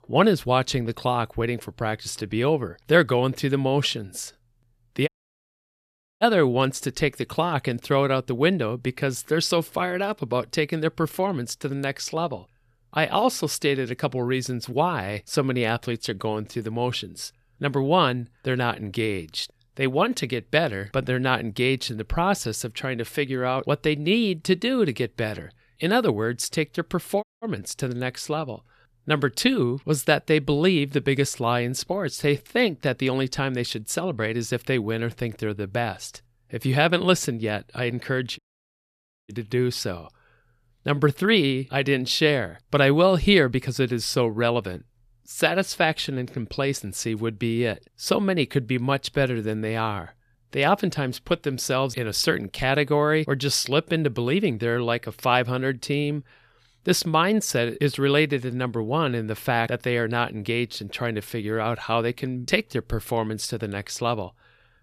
One is watching the clock, waiting for practice to be over, they're going through the motions. The other wants to take the clock and throw it out the window because they're so fired up about taking their performance to the next level. I also stated a couple reasons why so many athletes are going through the motions. Number one, they're not engaged. They want to get better, but they're not engaged in the process of trying to figure out what they need to do to get better. In other words, take their performance to the next level. Number two was that they believe the biggest lie in sports. They think that the only time they should celebrate is if they win or think they're the best. If you haven't listened yet, I encourage you to do so. Number three, I didn't share, but I will hear because it is so relevant. Satisfaction and complacency would be it. So many could be much better than they are. They oftentimes put themselves in a certain category or just slip into believing they're like a 500 team. This mindset is related to number one in the fact that they are not engaged in trying to figure out how they can take their performance to the next level.